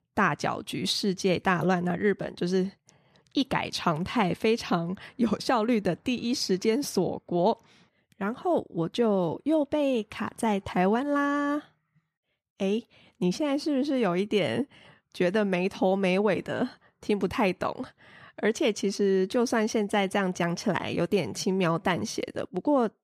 大搅局，世界大乱那日本就是。一改常态，非常有效率的第一时间锁国，然后我就又被卡在台湾啦。哎，你现在是不是有一点觉得没头没尾的，听不太懂？而且其实就算现在这样讲起来有点轻描淡写的，不过